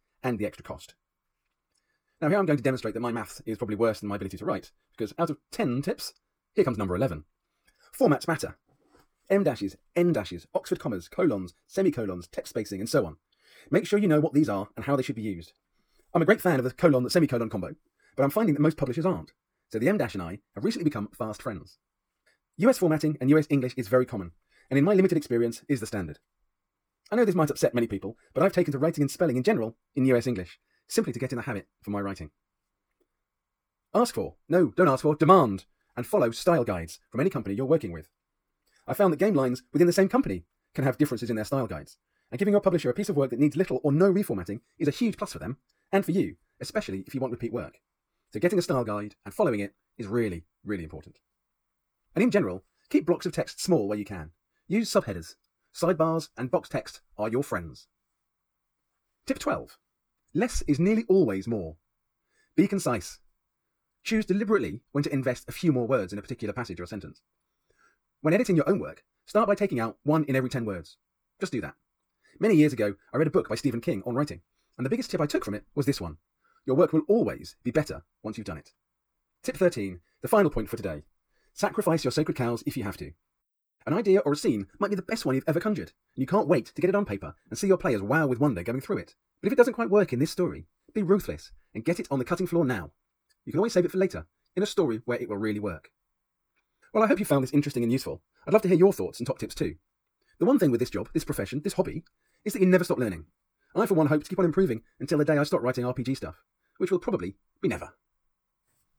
and the extra cost now here i'm going to demonstrate that my maths is probably worse than my ability to write because out of 10 tips here comes number 11 formats matter m dashes N dashes, Oxford commas, colons, semicolons, text spacing, and so on. Make sure you know what these are and how they should be used. I'm a great fan of the colon that semicolon combo, but I'm finding that most publishers aren't. So the m dash and I have recently become fast friends. US formatting and US English is very common, and in my limited experience, is the standard. I know this might upset many people. But I've taken to writing and spelling in general in US English simply to get in the habit for my writing. Ask for, no, don't ask for, demand and follow style guides from any company you're working with. I've found that game lines within the same company can have differences in their style guides, and giving your publisher a piece of work that needs little or no reformatting is a huge plus for them and for you. Especially if you want repeat work. So, getting a style guide and following it is really, really important. And in general, keep blocks of text small where you can. Use subheaders. Sidebars and box text are your friends. Tip 12 Less is nearly always more. Be concise. Choose deliberately. When to invest a few more words in a particular passage or sentence. When editing your own work, start by taking out one in every ten words. Just do that. Many years ago, I read a book by Stephen King on writing, and the biggest tip I took from it was this one Your work will always be better once you've done it. Tip 13, the final point for today sacrifice your sacred cows if you have to. An idea or a scene might be the best one you've ever conjured, and you can't wait to get it on paper and see your players wow with wonder going through it. But if it doesn't quite work in this story, be ruthless and get it on the cutting floor now. You can always save it for later, in a story where it will really work. Well I hope you found this interesting and useful. I'd love to hear your thoughts and top tips too. The one thing with this job, this profession, this hobby is that you never stop learning. I for one hope to keep on improving until the day I stop writing RPG stuff, which will probably be never.